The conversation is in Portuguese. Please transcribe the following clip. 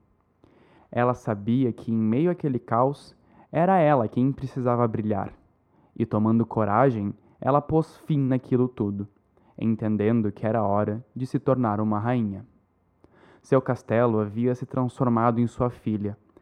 Ela sabia que, em meio àquele caos, era ela quem precisava brilhar, e, tomando coragem, ela pôs fim naquilo tudo, entendendo que era hora de se tornar uma rainha. Seu castelo havia se transformado em sua filha,